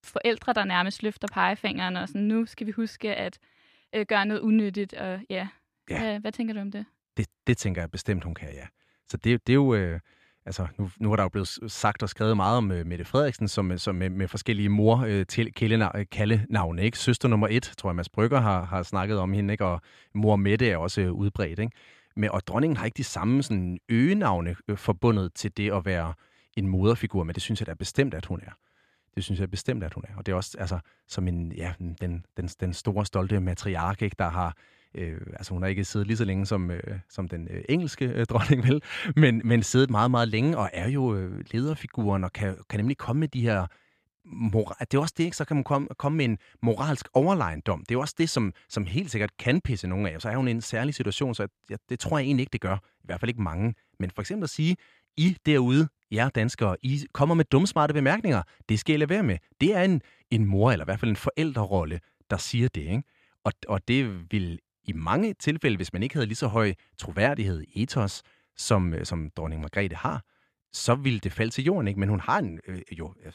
forældre der nærmest løfter pegefingeren og sådan nu skal vi huske at øh, gøre noget unyttigt, og ja Ja. Hvad tænker du om det? det? Det tænker jeg bestemt, hun kan, ja. Så det, det er jo, øh, altså, nu, nu er der jo blevet sagt og skrevet meget om øh, Mette Frederiksen, som, som med, med forskellige mor øh, na-, kalde navne, ikke? Søster nummer et, tror jeg, Mads Brygger har, har snakket om hende, ikke? Og mor Mette er også øh, udbredt, ikke? Men, og dronningen har ikke de samme sådan, øgenavne øh, forbundet til det at være en moderfigur, men det synes jeg da bestemt, at hun er. Det synes jeg det er bestemt, at hun er. Og det er også altså, som en, ja, den, den, den, den store stolte matriark, ikke? der har Øh, altså hun har ikke siddet lige så længe som, øh, som den øh, engelske øh, dronning vel, men men siddet meget meget længe og er jo øh, lederfiguren og kan, kan nemlig komme med de her mora- det er også det ikke? så kan man komme kom med en moralsk overlegendom. Det er også det, som som helt sikkert kan pisse nogle af. Så er hun i en særlig situation, så ja, det tror jeg egentlig ikke det gør, i hvert fald ikke mange. Men for eksempel at sige i derude jer danskere i kommer med dumme, smarte bemærkninger. Det skal I lade være med. Det er en en mor eller i hvert fald en forældrerolle, der siger det, ikke? Og, og det vil i mange tilfælde, hvis man ikke havde lige så høj troværdighed i etos, som, som dronning Margrethe har, så ville det falde til jorden. ikke. Men hun har en, øh, jo er